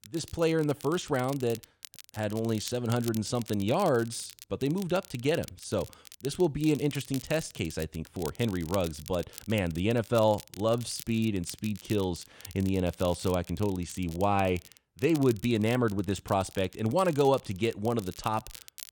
this player in the first round that had only 700 and something yards, but they moved up to get him. So this will be an interesting test case I think for Henry Ruggs, but man, the NFL loves speed and speed kills in the NFL, so I can totally see why they would be enamored with this prospect and want to go up to get one of the top